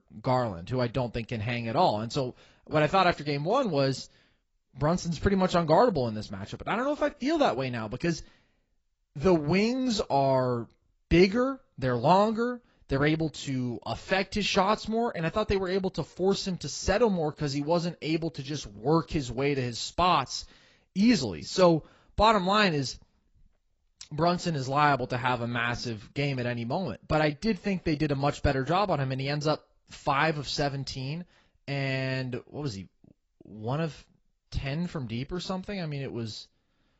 Garland, who I don't think can hang at all. And so, what I thought after game one was, Brunson's pretty much unguardable in this matchup, but I don't know if I feel that way now because the wings are bigger, they're longer, they're able to affect his shots more and I thought they were able to force him to settle more cuz he wasn't able to just work his way to his spots easily. So bottom line is Brunson is liable to have a massive game at any moment, but I did think they did a much better job on him and he ends up 5 of 17 and what was he one of Ten from deep or something. I mean, it was